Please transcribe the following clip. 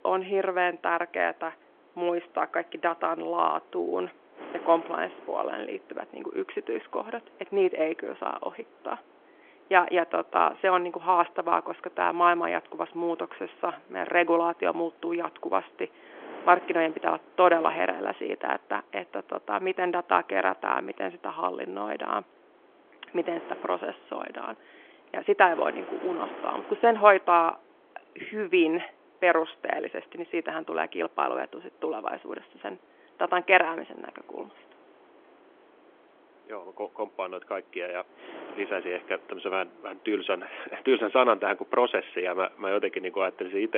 on hirveän tärkeää muistaa kaikki datan laatuun ja compliance-puoleen liittyvät niin kuin yksityiskohdat, että niitä ei kyllä saa ohittaa. Ja, ja tota, se on niinku haastavaa, koska tämä maailman jatkuvassa muutoksessa meidän regulaatio muuttuu jatkuvasti. Markkinojen pitää olla todella hereillä siitä, että, että tota, miten dataa kerätään, miten sitä hallinnoidaan, miten sitä prosessoidaan. Ja sitä ei voi niinku unohtaa, mutta kun sen hoitaa hyvin perusteellisesti, niin siitähän tulee kilpailuetu tulevaisuudessa sen datan keräämisen näkökulmasta. Joo, mä komppaan kaikkia ja lisäisin ehkä tämmöisen vähän, vähän tylsän, tylsän sanan tähän kuin prosessi ja mä, mä jotenkin niin ajattelin